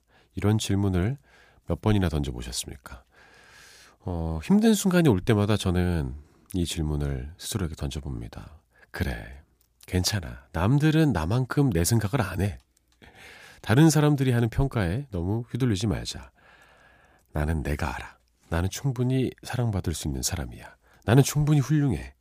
이런 질문을 몇 번이나 던져 보셨습니까? 어, 힘든 순간이 올 때마다 저는 이 질문을 스스로에게 던져봅니다. 그래, 괜찮아. 남들은 나만큼 내 생각을 안 해. 다른 사람들이 하는 평가에 너무 휘둘리지 말자. 나는 내가 알아. 나는 충분히 사랑받을 수 있는 사람이야. 나는 충분히 훌륭해.